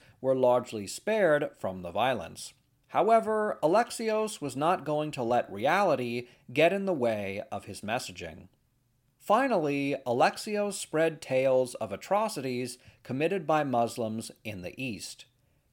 were largely spared from the violence. However, Alexios was not going to let reality get in the way of his messaging. Finally, Alexios spread tales of atrocities committed by Muslims in the East.